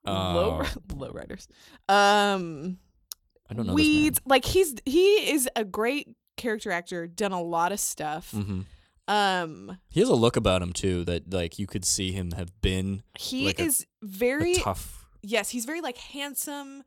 low, ri- low riders um i don't know weeds like he's he is a great character actor done a lot of stuff mm-hmm. um he has a look about him too that like you could see him have been he like is a, very a tough yes he's very like